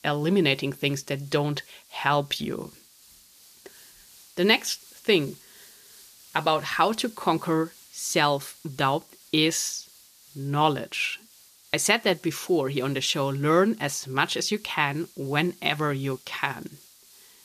eliminating things that don't help you. The next thing about how to conquer self-doubt is knowledge. I said that before here on the show: learn as much as you can whenever you can.